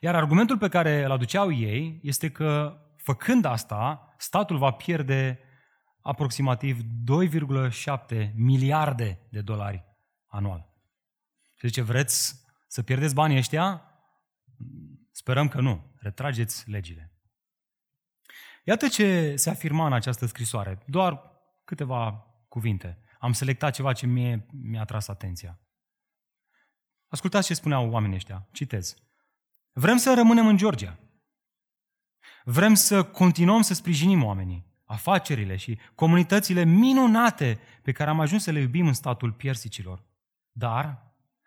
Iar argumentul pe care îl aduceau ei este că, făcând asta, statul va pierde. Aproximativ 2,7 miliarde de dolari anual. Și zice, vreți să pierdeți banii ăștia? Sperăm că nu. Retrageți legile. Iată ce se afirma în această scrisoare. Doar câteva cuvinte. Am selectat ceva ce mi-a mie tras atenția. Ascultați ce spuneau oamenii ăștia. Citez. Vrem să rămânem în Georgia. Vrem să continuăm să sprijinim oamenii afacerile și comunitățile minunate pe care am ajuns să le iubim în statul piersicilor. Dar